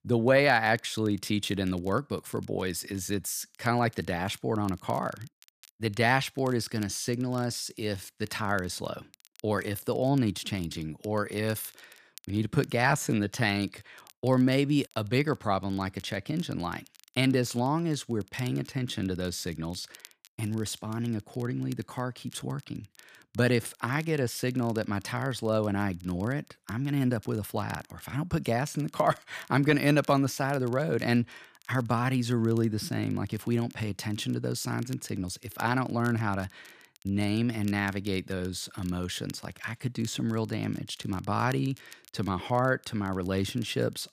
the way I actually teach it in the workbook for boys is it's kind of like the dashboard on a car. The dashboard is going to signal us if the tire is low or if the oil needs changing or if we need to put gas in the tank or maybe a bigger problem like a check engine light. And as long as we're paying attention to those signals, And responding accordingly, the car keeps working. But if I get a signal that my tire's low and I ignore it, I'm gonna end up with a flat. Or if I don't put gas in the car, I'm gonna end up on the side of the road. And our bodies are really the same. Like if we don't pay attention to those signs and signals, if I don't learn how to name and navigate those emotions, like I could do some real damage to my body, to my heart, to my relationships,